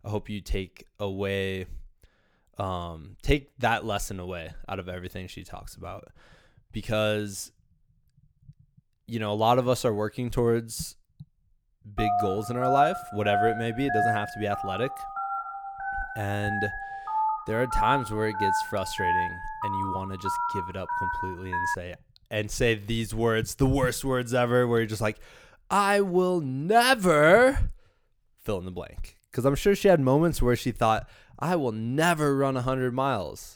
I hope you take away, um, take that lesson away out of everything she talks about because. You know, a lot of us are working towards big goals in our life, whatever it may be. It doesn't have to be athletic, and there are times where it gets frustrating, and you want to just give it up completely and say, and say these words, the worst words ever, where you're just like, "I will never fill in the blank." Because I'm sure she had moments where she thought, "I will never run a hundred miles,"